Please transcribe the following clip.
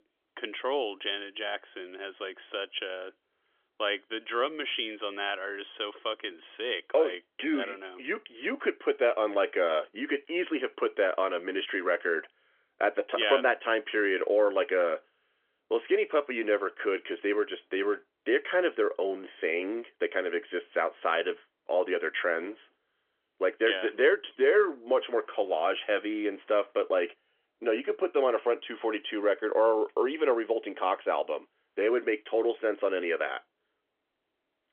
control janet jackson has like such a like the drum machines on that are just so fucking sick oh, like dude, i don't know dude you you could put that on like a you could easily have put that on a ministry record at the t- yeah. from that time period or like a well skinny puppy you never could cuz they were just they were they're kind of their own thing that kind of exists outside of all the other trends like they're yeah. they're they're much more collage heavy and stuff but like no you could put them on a front 242 record or or even a revolting cox album they would make total sense on any of that